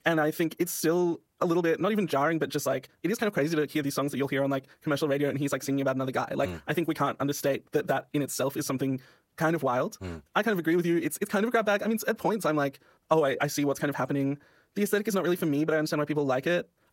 And I think it's still a little bit, not even jarring, but just like, it is kind of crazy to hear these songs that you'll hear on like commercial radio and he's like singing about another guy. Like, mm. I think we can't understate that that in itself is something kind of wild. Mm. I kind of agree with you. It's, it's kind of a grab bag. I mean, at points I'm like, oh, I, I see what's kind of happening. The aesthetic is not really for me, but I understand why people like it.